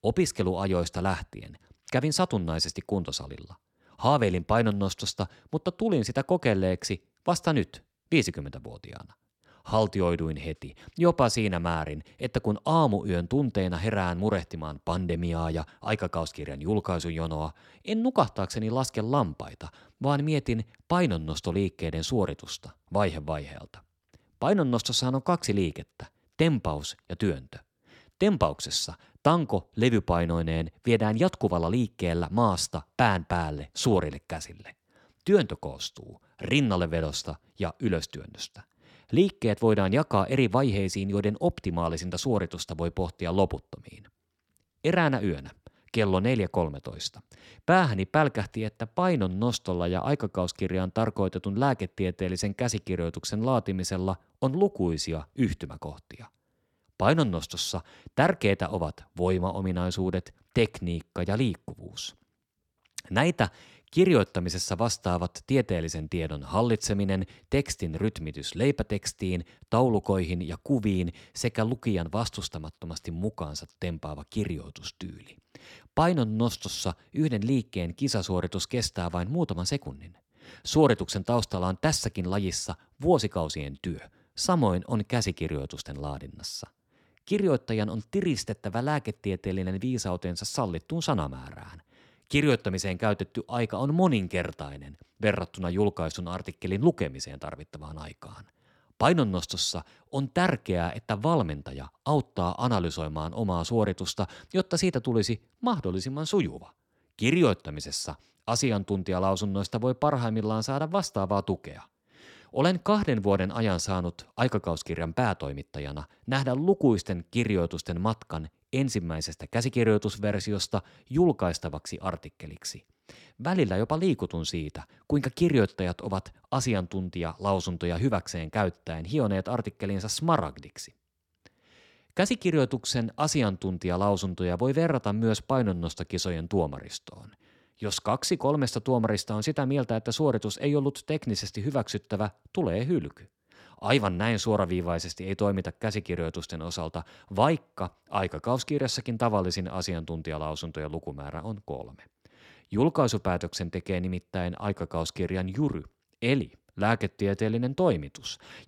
Opiskeluajoista lähtien Kävin satunnaisesti kuntosalilla. Haaveilin painonnostosta, mutta tulin sitä kokeilleeksi vasta nyt, 50-vuotiaana. Haltioiduin heti, jopa siinä määrin, että kun aamuyön tunteena herään murehtimaan pandemiaa ja aikakauskirjan julkaisujonoa, en nukahtaakseni laske lampaita, vaan mietin painonnostoliikkeiden suoritusta vaihe vaiheelta. Painonnostossahan on kaksi liikettä, tempaus ja työntö. Tempauksessa tanko levypainoineen viedään jatkuvalla liikkeellä maasta pään päälle suorille käsille. Työntö koostuu rinnalle vedosta ja ylöstyönnöstä. Liikkeet voidaan jakaa eri vaiheisiin, joiden optimaalisinta suoritusta voi pohtia loputtomiin. Eräänä yönä, kello 4.13, päähäni pälkähti, että painon nostolla ja aikakauskirjaan tarkoitetun lääketieteellisen käsikirjoituksen laatimisella on lukuisia yhtymäkohtia. Painonnostossa tärkeitä ovat voimaominaisuudet, tekniikka ja liikkuvuus. Näitä kirjoittamisessa vastaavat tieteellisen tiedon hallitseminen, tekstin rytmitys leipätekstiin, taulukoihin ja kuviin sekä lukijan vastustamattomasti mukaansa tempaava kirjoitustyyli. Painonnostossa yhden liikkeen kisasuoritus kestää vain muutaman sekunnin. Suorituksen taustalla on tässäkin lajissa vuosikausien työ, samoin on käsikirjoitusten laadinnassa. Kirjoittajan on tiristettävä lääketieteellinen viisautensa sallittuun sanamäärään. Kirjoittamiseen käytetty aika on moninkertainen verrattuna julkaisun artikkelin lukemiseen tarvittavaan aikaan. Painonnostossa on tärkeää, että valmentaja auttaa analysoimaan omaa suoritusta, jotta siitä tulisi mahdollisimman sujuva. Kirjoittamisessa asiantuntijalausunnoista voi parhaimmillaan saada vastaavaa tukea. Olen kahden vuoden ajan saanut aikakauskirjan päätoimittajana nähdä lukuisten kirjoitusten matkan ensimmäisestä käsikirjoitusversiosta julkaistavaksi artikkeliksi. Välillä jopa liikutun siitä, kuinka kirjoittajat ovat lausuntoja hyväkseen käyttäen hioneet artikkelinsa smaragdiksi. Käsikirjoituksen asiantuntijalausuntoja voi verrata myös painonnostakisojen tuomaristoon. Jos kaksi kolmesta tuomarista on sitä mieltä, että suoritus ei ollut teknisesti hyväksyttävä, tulee hylky. Aivan näin suoraviivaisesti ei toimita käsikirjoitusten osalta, vaikka aikakauskirjassakin tavallisin asiantuntijalausuntojen lukumäärä on kolme. Julkaisupäätöksen tekee nimittäin aikakauskirjan jury, eli lääketieteellinen toimitus,